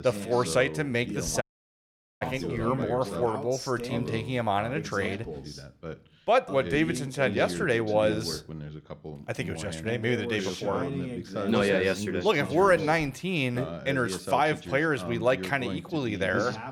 the foresight to make the second year more affordable for a team taking him on in a trade. But what Davidson said yesterday was I think it was yesterday, maybe the day before. No, yeah, yesterday. Look, if we're at 19 and there's five players we like kind of equally there,